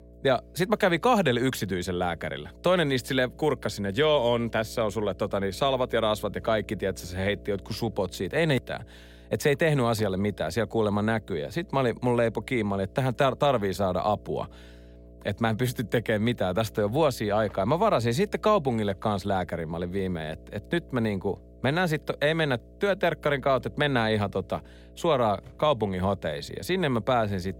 ja sitten mä kävin kahdelle yksityisen lääkärille. Toinen niistä kurkka sinne, joo on, tässä on sulle totani, salvat ja rasvat ja kaikki, että se heitti jotkut supot siitä, ei näitä. Että se ei tehnyt asialle mitään, siellä kuulemma näkyy Ja sit mä oli, mun leipo kiinni oli, että tähän tar- tarvii saada apua. Että mä en pysty tekemään mitään tästä jo vuosia aikaa. Ja mä varasin sitten kaupungille kans lääkäri mä olin viimein, että et nyt mä niinku... Mennään sitten, ei mennä työterkkarin kautta, että mennään ihan tota suoraan kaupungin hoteisiin. Ja sinne mä pääsin